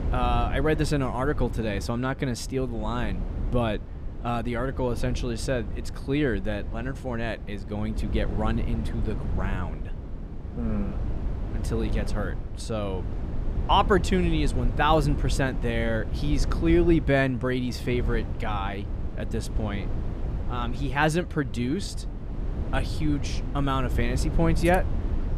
uh, I read this in an article today, so I'm not gonna steal the line, but uh, the article essentially said it's clear that Leonard Fournette is going to get run into the ground hmm. until he gets hurt. So opportunity is one thousand percent there. He's clearly been Brady's favorite guy at this point. Um, he hasn't produced a huge amount of fantasy points yet,